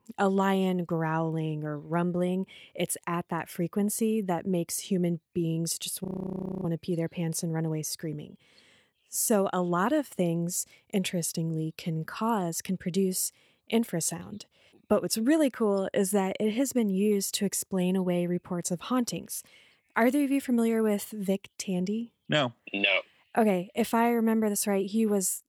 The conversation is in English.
a lion growling or rumbling, it's at that frequency that makes human beings just want to pee their pants and run away screaming. So, a lot of things, interestingly, can cause, can produce. Infrasound. But what's really cool is that it has been used to explain away reports of hauntings. Are either of you familiar with Vic Tandy? No. No. Okay. If I remember this right, he was,